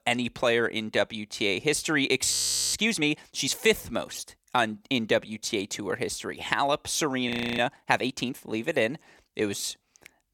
any player in WTA history excuse me she's fifth most on in WTA tour history Halep Serena have 18th leave it in it was